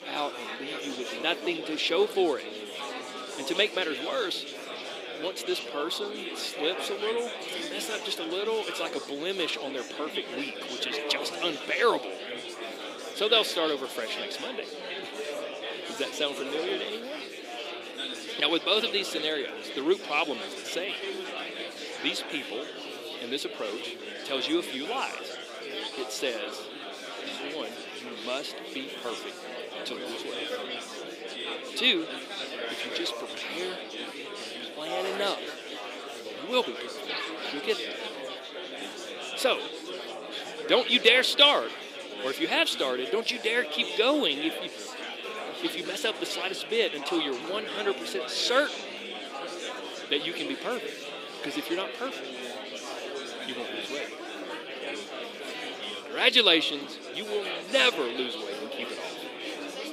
out and leave you with nothing to show for it. And to make matters worse, once this person slips a little, once they mess up just a little, it's like a blemish on their perfect week, which is just unbearable. So they'll start over fresh next Monday. Does that sound familiar to anyone? Now, with both of these scenarios, the root problem is the same. These people in this approach, tells you a few lies. It says, number 1, you must be perfect to lose weight. And number 2, if you just prepare and plan enough, you will be perfect. You'll get there. So, don't you dare start, or if you have started, don't you dare keep going if you if you mess up the slightest bit until you're 100% certain that you can be perfect. Because if you're not perfect, you won't lose weight. Congratulations, you will never lose weight and keep it off